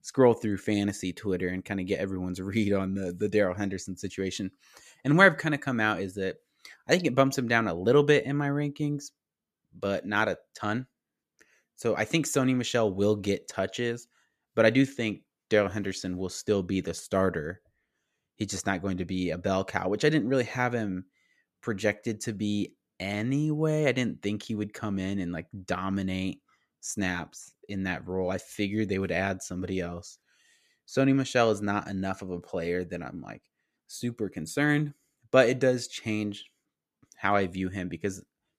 scroll through fantasy Twitter and kind of get everyone's read on the, the Daryl Henderson situation. And where I've kind of come out is that I think it bumps him down a little bit in my rankings, but not a ton. So I think Sony Michelle will get touches, but I do think Daryl Henderson will still be the starter. He's just not going to be a bell cow, which I didn't really have him projected to be anyway. I didn't think he would come in and like dominate snaps in that role. I figured they would add somebody else. Sony Michelle is not enough of a player that I'm like super concerned, but it does change how I view him because